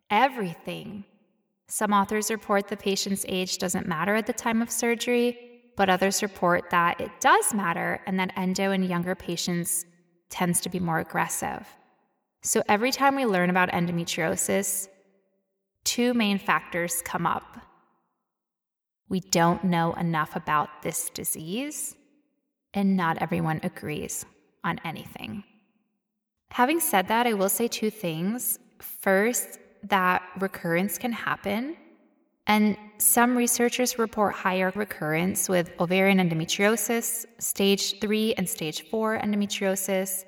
everything. Some authors report the patient's age doesn't matter at the time of surgery, but others report that it does matter and that endo in younger patients tends to be more aggressive. So, every time we learn about endometriosis, two main factors come up. We don't know enough about this disease, and not everyone agrees on anything. Having said that, I will say two things. First, that recurrence can happen, and some researchers report higher recurrence with ovarian endometriosis, stage three, and stage four endometriosis.